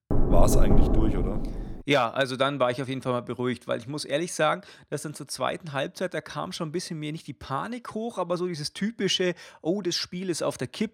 war es eigentlich durch, oder? Ja, also dann war ich auf jeden Fall mal beruhigt, weil ich muss ehrlich sagen, dass dann zur zweiten Halbzeit, da kam schon ein bisschen mir nicht die Panik hoch, aber so dieses typische, oh, das Spiel ist auf der